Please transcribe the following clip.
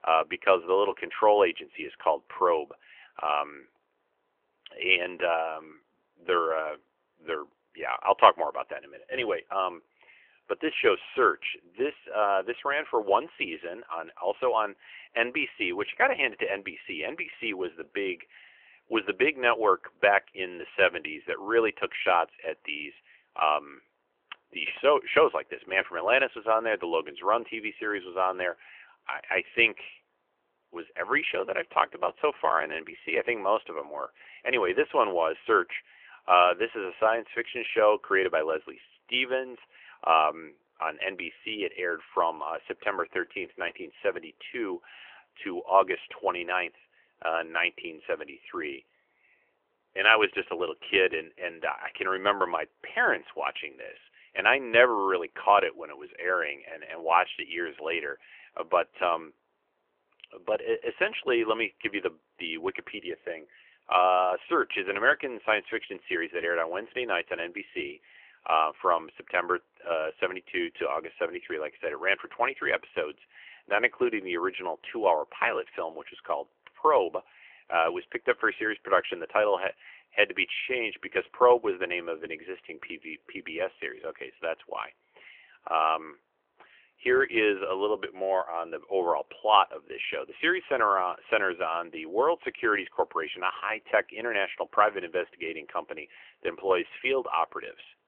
uh, because the little control agency is called probe um, and um, they're uh, they're yeah, I'll talk more about that in a minute. Anyway, um, but this show, Search this uh, this ran for one season on also on NBC. Which you got to hand it to NBC. NBC was the big was the big network back in the '70s that really took shots at these um, these show, shows like this. Man from Atlantis was on there. The Logan's Run TV series was on there. I, I think was every show that I've talked about so far on NBC. I think most of them were. Anyway, this one was Search. Uh, this is a science fiction show created by Leslie Stevens um, on NBC. It aired from uh, September 13th, 1972, to August 29th, uh, 1973. And I was just a little kid, and and I can remember my parents watching this, and I never really caught it when it was airing, and, and watched it years later. Uh, but um, but essentially, let me give you the, the Wikipedia thing. Uh, Search is an American science fiction series that aired on Wednesday nights on NBC, uh, from September, uh, 72 to August 73. Like I said, it ran for 23 episodes, not including the original two hour pilot film, which was called Probe. Uh, it was picked up for a series production. The title ha- had to be changed because Probe was the name of an existing PV- PBS series. Okay, so that's why. Um,. Here is a little bit more on the overall plot of this show. The series center on, centers on the World Securities Corporation, a high-tech international private investigating company that employs field operatives,